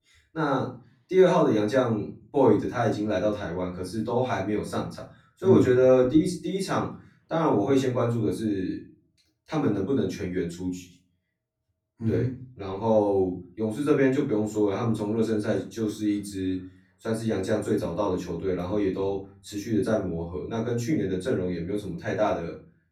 。那第二号的洋将 Boyd 他已经来到台湾，可是都还没有上场，所以我觉得第一、mm-hmm. 第一场，当然我会先关注的是他们能不能全员出局。Mm-hmm. 对，然后勇士这边就不用说了，他们从热身赛就是一支。算是杨绛最早到的球队，然后也都持续的在磨合。那跟去年的阵容也没有什么太大的